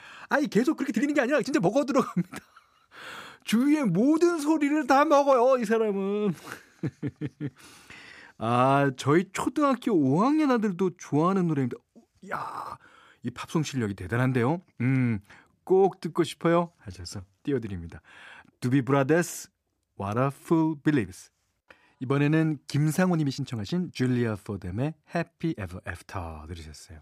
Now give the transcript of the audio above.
아니 계속 그렇게 들리는 게 아니라 진짜 먹어 들어갑니다. 주위의 모든 소리를 다 먹어요 이 사람은. 아 저희 초등학교 5학년 아들도 좋아하는 노래입니다. 이야 이 팝송 실력이 대단한데요. 음꼭 듣고 싶어요 하셔서 띄워드립니다 두비 브라데스 What a fool believes. 이번에는 김상원님이 신청하신 줄리아 포 m 의 Happy Ever After